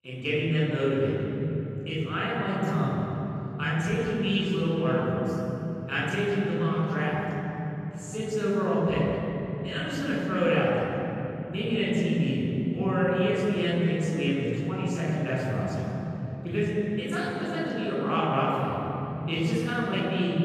and getting them motivated. If I am Mike Tomlin, I'm taking these little articles. I'm taking the mock draft, the sixth overall pick, and I'm just going to throw it out there, maybe in a team meeting or ESPN thinks that we have the 22nd best roster because it's not, it doesn't have to be a rah rah thing. It's just kind of like the,